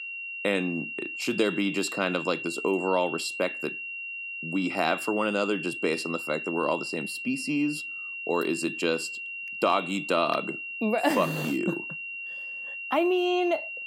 and should there be just kind of like this overall respect that we have for one another just based on the fact that we're all the same species or is it just doggy dog R- fuck you i mean